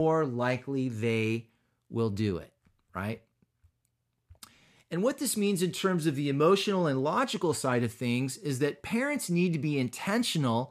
likely they will do it, right? And what this means in terms of the emotional and logical side of things is that parents need to be intentional